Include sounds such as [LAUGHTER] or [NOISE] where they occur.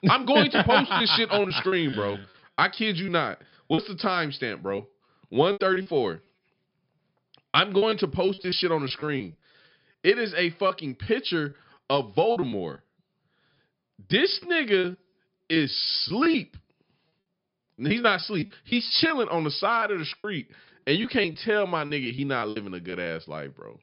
I'm going to post [LAUGHS] this shit on the screen, bro. I kid you not. What's the timestamp, bro? One thirty four. I'm going to post this shit on the screen. It is a fucking picture of Voldemort. This nigga is sleep. He's not sleep. He's chilling on the side of the street. And you can't tell my nigga he not living a good ass life, bro.